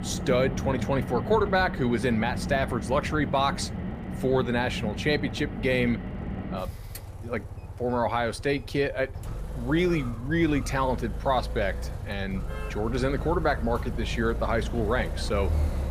quarterback who was in Matt Stafford's luxury box for the national championship game, uh, like former Ohio State kid, a really, really talented prospect. And Georgia's in the quarterback market this year at the high school ranks. So,